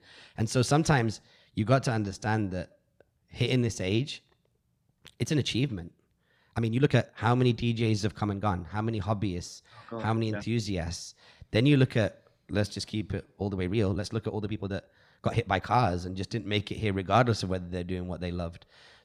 and so sometimes you got to understand that hitting this age it's an achievement i mean you look at how many djs have come and gone how many hobbyists how many yeah. enthusiasts then you look at let's just keep it all the way real let's look at all the people that got hit by cars and just didn't make it here regardless of whether they're doing what they loved